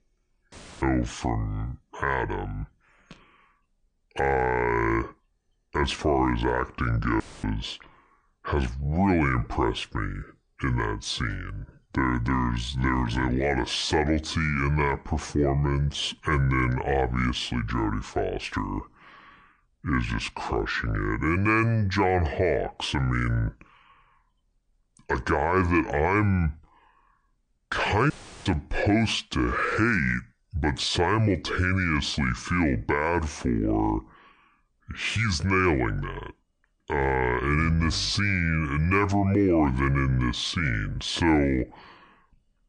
know from Adam, uh, as far as acting goes, has really impressed me in that scene. There, there's there's a lot of subtlety in that performance. And then obviously Jody Foster is just crushing it. And then John Hawks, I mean, a guy that I'm kind supposed to hate, but simultaneously feel bad for, he's nailing that. Uh, and mm-hmm. in this scene, and never more than in this scene. So.